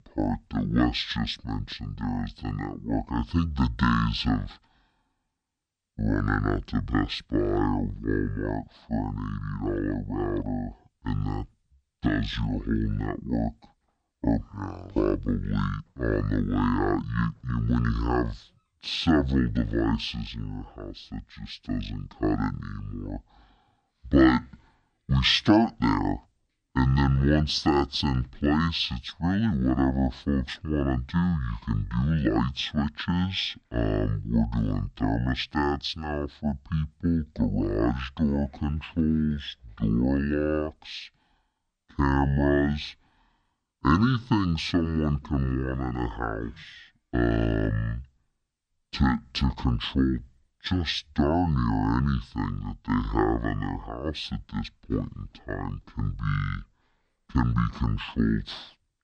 part that Wes just mentioned there is the network. I think the days of running out to Best Buy or Walmart for an eighty dollar router and that does your whole network are yeah. probably on the way out. You, you, when you have several devices in your house, that just doesn't cut it anymore. But we start there, and then once that's in place, it's really whatever folks want to do. You can do light switches. Um, we're doing thermostats now for people, garage door controls, door locks, cameras. Anything someone can want in a house um, to, to control, just darn near anything that they have in their house at this point in time can be can be controlled